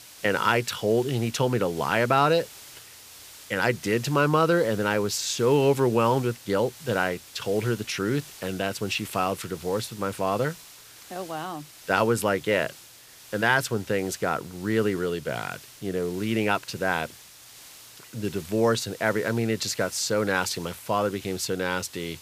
and I told and he told me to lie about it and i did to my mother and then i was so overwhelmed with guilt that i told her the truth and that's when she filed for divorce with my father oh wow that was like it and that's when things got really really bad you know leading up to that the divorce and every i mean it just got so nasty my father became so nasty